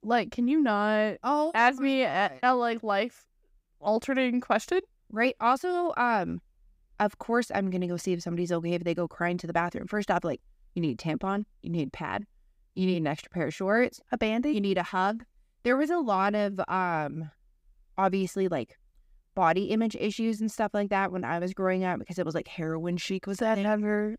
Like, can you not? Oh, ask me a, a like life-altering question. Right. Also, um, of course, I'm gonna go see if somebody's okay if they go crying to the bathroom. First off, like, you need tampon. You need pad. You need an extra pair of shorts, a bandage. You need a hug. There was a lot of, um obviously, like body image issues and stuff like that when I was growing up because it was like heroin chic was that like, ever